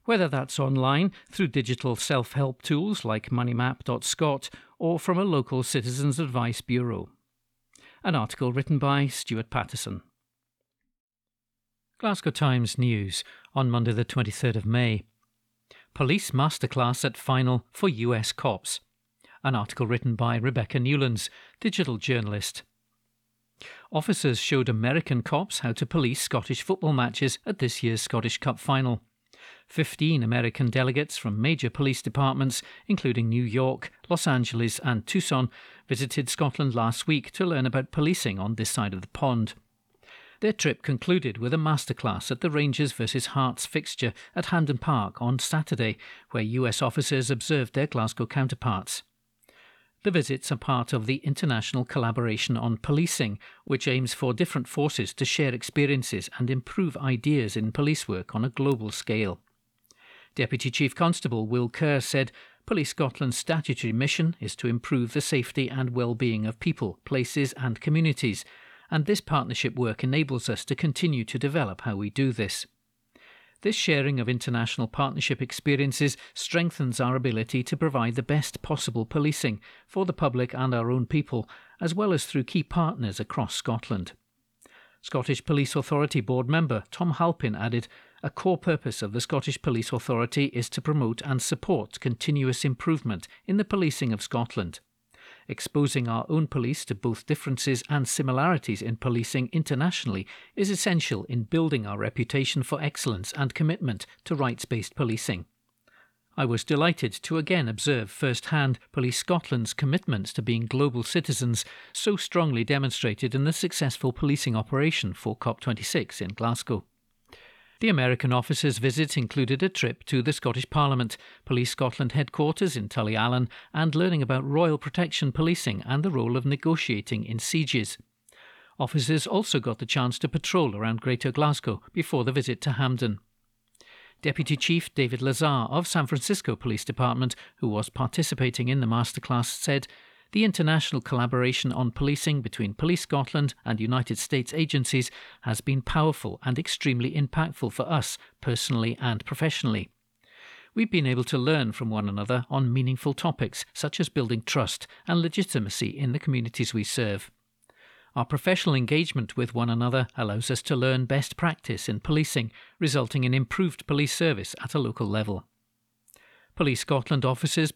whether that's online through digital self-help tools like MoneyMap.scot or from a local citizens advice bureau an article written by stuart patterson glasgow times news on monday the 23rd of may police masterclass at final for us cops an article written by rebecca newlands digital journalist officers showed american cops how to police scottish football matches at this year's scottish cup final Fifteen American delegates from major police departments, including New York, Los Angeles and Tucson, visited Scotland last week to learn about policing on this side of the pond. Their trip concluded with a masterclass at the Rangers vs. Hearts fixture at Hampden Park on Saturday, where US officers observed their Glasgow counterparts. The visits are part of the international collaboration on policing, which aims for different forces to share experiences and improve ideas in police work on a global scale. Deputy Chief Constable Will Kerr said Police Scotland's statutory mission is to improve the safety and well-being of people, places and communities, and this partnership work enables us to continue to develop how we do this. This sharing of international partnership experiences strengthens our ability to provide the best possible policing for the public and our own people, as well as through key partners across Scotland. Scottish Police Authority Board Member Tom Halpin added, a core purpose of the Scottish Police Authority is to promote and support continuous improvement in the policing of Scotland. Exposing our own police to both differences and similarities in policing internationally is essential in building our reputation for excellence and commitment to rights-based policing. I was delighted to again observe firsthand Police Scotland's commitments to being global citizens so strongly demonstrated in the successful policing operation for COP26 in Glasgow the american officers' visit included a trip to the scottish parliament police scotland headquarters in Tully Allen, and learning about royal protection policing and the role of negotiating in sieges officers also got the chance to patrol around greater glasgow before the visit to hampden deputy chief david lazar of san francisco police department who was participating in the masterclass said the international collaboration on policing between Police Scotland and United States agencies has been powerful and extremely impactful for us, personally and professionally. We've been able to learn from one another on meaningful topics, such as building trust and legitimacy in the communities we serve. Our professional engagement with one another allows us to learn best practice in policing, resulting in improved police service at a local level. Police Scotland officers